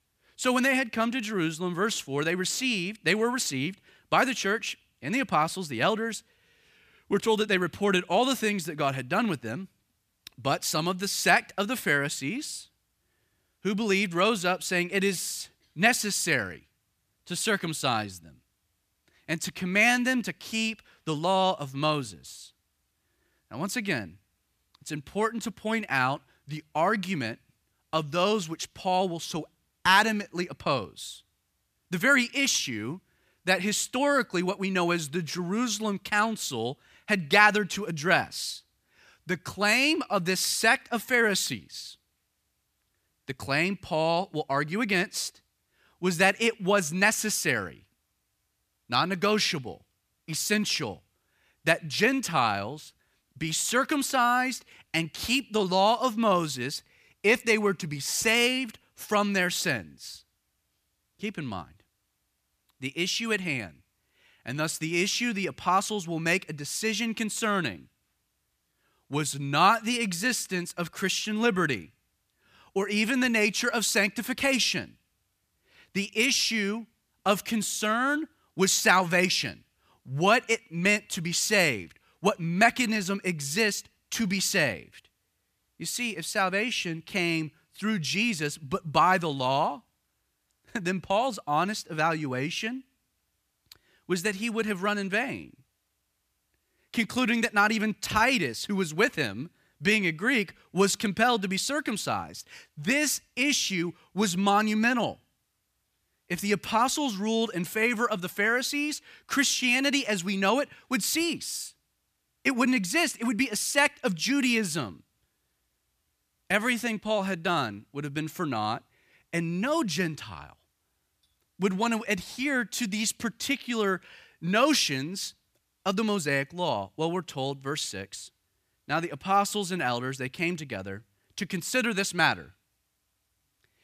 so when they had come to jerusalem verse 4 they received they were received by the church and the apostles the elders were told that they reported all the things that god had done with them but some of the sect of the pharisees who believed rose up saying it is necessary to circumcise them and to command them to keep the law of moses now once again it's important to point out the argument of those which Paul will so adamantly oppose. The very issue that historically what we know as the Jerusalem Council had gathered to address. The claim of this sect of Pharisees, the claim Paul will argue against, was that it was necessary, non negotiable, essential, that Gentiles be circumcised and keep the law of Moses. If they were to be saved from their sins. Keep in mind, the issue at hand, and thus the issue the apostles will make a decision concerning, was not the existence of Christian liberty or even the nature of sanctification. The issue of concern was salvation what it meant to be saved, what mechanism exists to be saved. You see, if salvation came through Jesus but by the law, then Paul's honest evaluation was that he would have run in vain, concluding that not even Titus, who was with him, being a Greek, was compelled to be circumcised. This issue was monumental. If the apostles ruled in favor of the Pharisees, Christianity as we know it would cease, it wouldn't exist, it would be a sect of Judaism. Everything Paul had done would have been for naught, and no Gentile would want to adhere to these particular notions of the Mosaic Law. Well, we're told, verse 6. Now the apostles and elders, they came together to consider this matter.